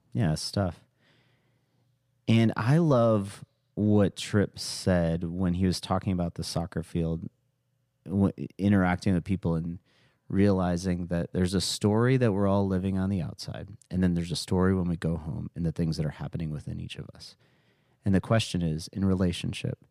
Yeah, stuff. And I love what Trip said when he was talking about the soccer field interacting with people and realizing that there's a story that we're all living on the outside and then there's a story when we go home and the things that are happening within each of us. And the question is in relationship,